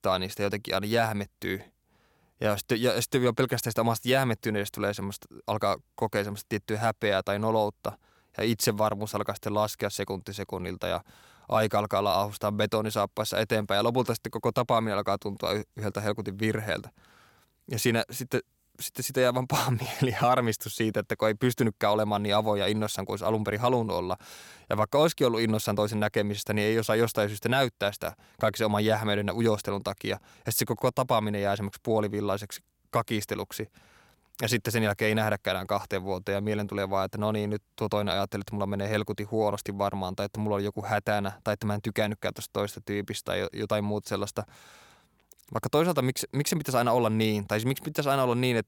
niin sitä jotenkin aina jähmettyy. Ja sitten, ja, ja sitten vielä pelkästään sitä omasta edes tulee semmoista, alkaa kokea semmoista tiettyä häpeää tai noloutta. Ja itsevarmuus alkaa sitten laskea sekuntisekunnilta ja aika alkaa olla ahustaa betonisaappaissa eteenpäin. Ja lopulta sitten koko tapaaminen alkaa tuntua yhdeltä helkutin virheeltä. Ja siinä sitten sitten sitä jää vaan paha mieli harmistus siitä, että kun ei pystynytkään olemaan niin avoja ja kuin olisi alun perin halunnut olla. Ja vaikka olisikin ollut innossan toisen näkemisestä, niin ei osaa jostain syystä näyttää sitä kaikki oman jähmeyden ja ujostelun takia. Ja sitten se koko tapaaminen jää esimerkiksi puolivillaiseksi kakisteluksi. Ja sitten sen jälkeen ei nähdäkään kahteen vuoteen ja mielen tulee vaan, että no niin, nyt tuo toinen ajattelee, että mulla menee helkuti huorosti varmaan, tai että mulla on joku hätänä, tai että mä en tykännytkään tuosta toista tyypistä tai jotain muuta sellaista. Vaikka toisaalta miksi, miksi se pitäisi aina olla niin, tai miksi pitäisi aina olla niin,